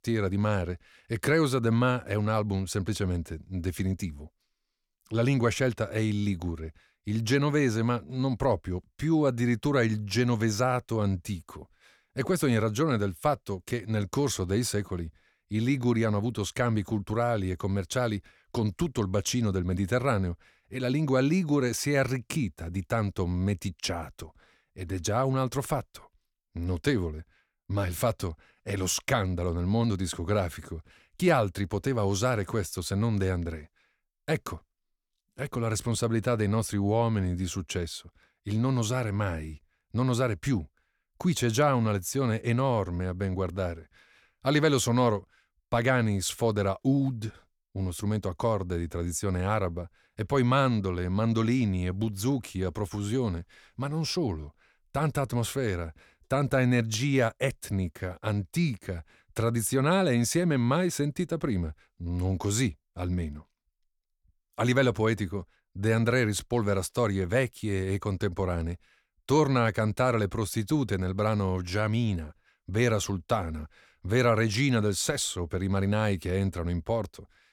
di mare, e Creusa de Ma è un album semplicemente definitivo. La lingua scelta è il ligure, il genovese, ma non proprio, più addirittura il genovesato antico. E questo in ragione del fatto che nel corso dei secoli. I Liguri hanno avuto scambi culturali e commerciali con tutto il bacino del Mediterraneo, e la lingua Ligure si è arricchita di tanto meticciato. Ed è già un altro fatto. Notevole. Ma il fatto è lo scandalo nel mondo discografico. Chi altri poteva osare questo se non De André? Ecco. Ecco la responsabilità dei nostri uomini di successo. Il non osare mai. Non osare più. Qui c'è già una lezione enorme a ben guardare. A livello sonoro Pagani sfodera oud, uno strumento a corde di tradizione araba e poi mandole, mandolini e buzzuchi a profusione, ma non solo, tanta atmosfera, tanta energia etnica, antica, tradizionale, insieme mai sentita prima, non così, almeno. A livello poetico De André rispolvera storie vecchie e contemporanee, torna a cantare le prostitute nel brano Giamina vera sultana, vera regina del sesso per i marinai che entrano in porto,